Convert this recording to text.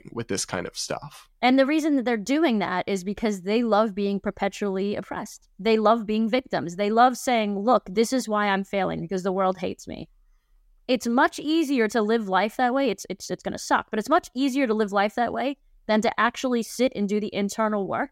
with this kind of stuff and the reason that they're doing that is because they love being perpetually oppressed they love being victims they love saying look this is why i'm failing because the world hates me it's much easier to live life that way it's it's, it's going to suck but it's much easier to live life that way than to actually sit and do the internal